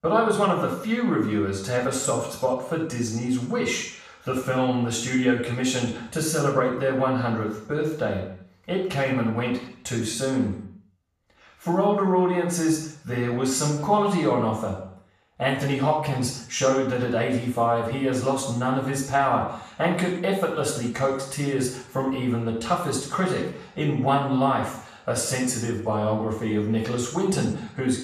but I was one of the few reviewers to have a soft spot for Disney's Wish, the film the studio commissioned to celebrate their 100th birthday. It came and went too soon. For older audiences, there was some quality on offer. Anthony Hopkins showed that at 85 he has lost none of his power and could effortlessly coax tears from even the toughest critic in One Life, a sensitive biography of Nicholas Winton, whose